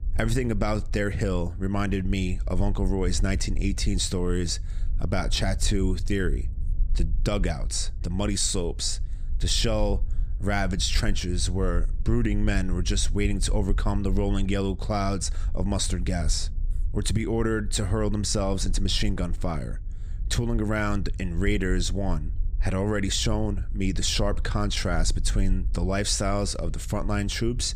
Everything about their hill reminded me of Uncle Roy's 1918 stories about Chateau Theory. The dugouts, the muddy slopes, the shell-ravaged trenches where brooding men were just waiting to overcome the rolling yellow clouds of mustard gas. Or to be ordered to hurl themselves into machine gun fire. Tooling around in Raiders one had already shown me the sharp contrast between the lifestyles of the frontline troops